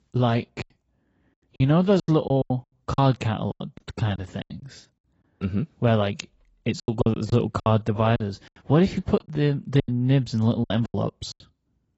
like you know those little card catalog kind of things, mm-hmm. where like it's all got those little card dividers what if you put the, the nibs in little envelopes